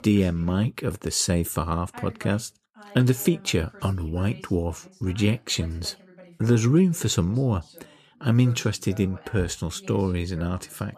DM Mike of the Save for Half podcast, and a feature on White Dwarf Rejections. There's room for some more. I'm interested in personal stories and